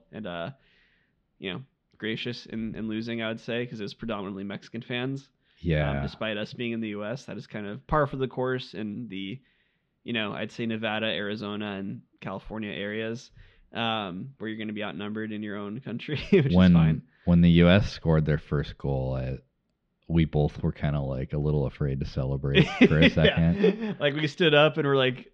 and uh, you know, gracious in, in losing. I would say because it was predominantly Mexican fans. Yeah. Um, despite us being in the U.S., that is kind of par for the course in the, you know, I'd say Nevada, Arizona, and California areas um, where you're going to be outnumbered in your own country. which when, is fine. When the U.S. scored their first goal, I, we both were kind of like a little afraid to celebrate for a second. yeah. Like we stood up and were like